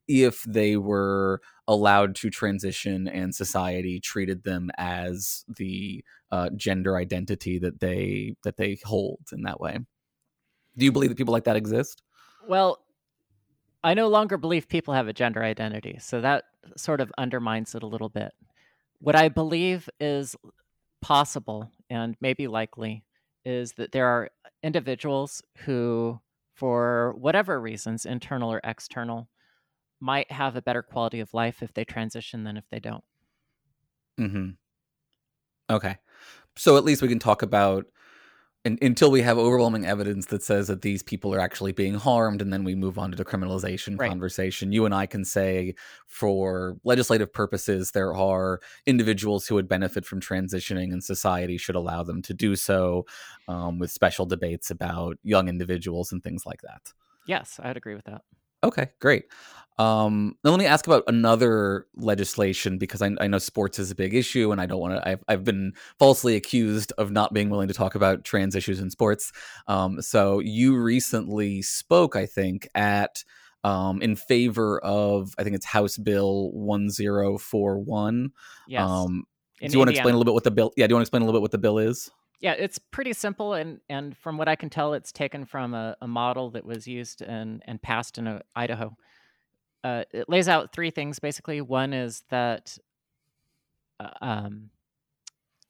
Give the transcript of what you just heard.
if they were allowed to transition and society treated them as the uh, gender identity that they that they hold in that way do you believe that people like that exist well I no longer believe people have a gender identity so that sort of undermines it a little bit. What I believe is possible and maybe likely is that there are individuals who for whatever reasons internal or external might have a better quality of life if they transition than if they don't. Mhm. Okay. So at least we can talk about and until we have overwhelming evidence that says that these people are actually being harmed, and then we move on to the criminalization right. conversation, you and I can say for legislative purposes, there are individuals who would benefit from transitioning, and society should allow them to do so um, with special debates about young individuals and things like that. Yes, I'd agree with that. Okay, great um now let me ask about another legislation because I, I know sports is a big issue and i don't want to I've, I've been falsely accused of not being willing to talk about trans issues in sports Um, so you recently spoke i think at um, in favor of i think it's house bill 1041 yes. um in do you want to explain a little bit what the bill yeah do you want to explain a little bit what the bill is yeah it's pretty simple and and from what i can tell it's taken from a, a model that was used and and passed in a, idaho uh, it lays out three things basically. One is that uh,